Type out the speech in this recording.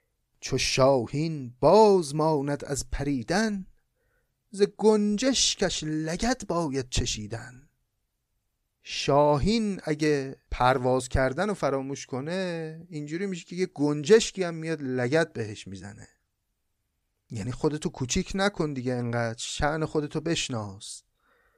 چو شاهین باز ماند از پریدن ز گنجشکش لگت لگد باید چشیدن شاهین اگه پرواز کردن و فراموش کنه اینجوری میشه که یه گنجشکی هم میاد لگد بهش میزنه یعنی خودتو کوچیک نکن دیگه انقدر شعن خودتو بشناس